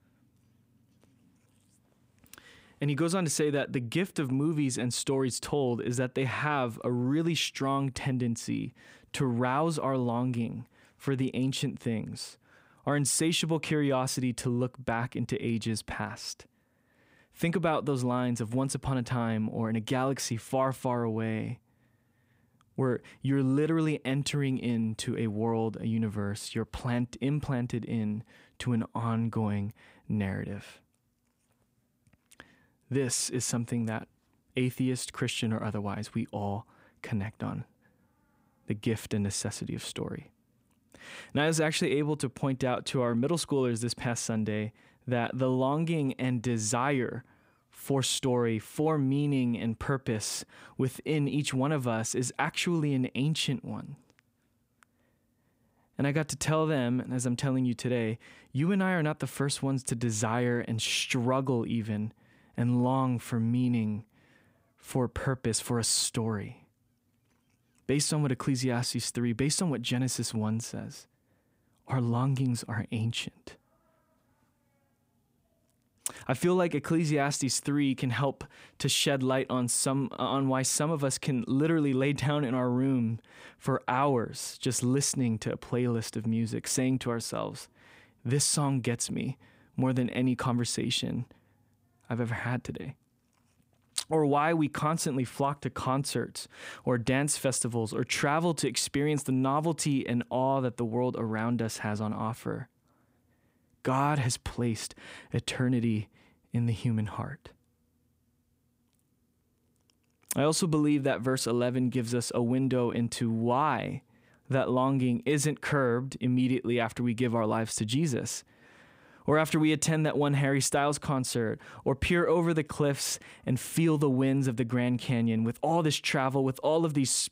And he goes on to say that the gift of movies and stories told is that they have a really strong tendency to rouse our longing. For the ancient things, our insatiable curiosity to look back into ages past. Think about those lines of once upon a time or in a galaxy far, far away, where you're literally entering into a world, a universe, you're plant implanted in to an ongoing narrative. This is something that, atheist, Christian, or otherwise, we all connect on the gift and necessity of story. And I was actually able to point out to our middle schoolers this past Sunday that the longing and desire for story, for meaning and purpose within each one of us is actually an ancient one. And I got to tell them, and as I'm telling you today, you and I are not the first ones to desire and struggle even and long for meaning, for purpose, for a story. Based on what Ecclesiastes three, based on what Genesis one says, our longings are ancient. I feel like Ecclesiastes three can help to shed light on some on why some of us can literally lay down in our room for hours, just listening to a playlist of music, saying to ourselves, "This song gets me more than any conversation I've ever had today." Or why we constantly flock to concerts or dance festivals or travel to experience the novelty and awe that the world around us has on offer. God has placed eternity in the human heart. I also believe that verse 11 gives us a window into why that longing isn't curbed immediately after we give our lives to Jesus. Or after we attend that one Harry Styles concert, or peer over the cliffs and feel the winds of the Grand Canyon, with all this travel, with all of these